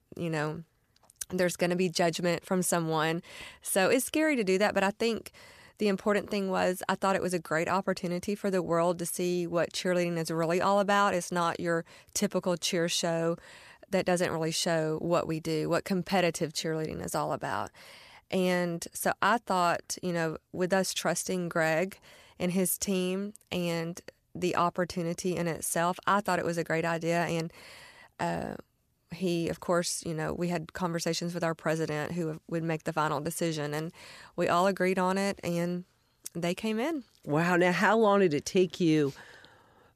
you know. There's going to be judgment from someone. So it's scary to do that. But I think the important thing was, I thought it was a great opportunity for the world to see what cheerleading is really all about. It's not your typical cheer show that doesn't really show what we do, what competitive cheerleading is all about. And so I thought, you know, with us trusting Greg and his team and the opportunity in itself, I thought it was a great idea. And, uh, he of course, you know, we had conversations with our president, who would make the final decision, and we all agreed on it. And they came in. Wow! Now, how long did it take you